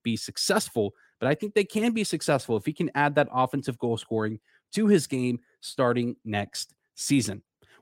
be successful. But I think they can be successful if he can add that offensive goal scoring to his game starting next season.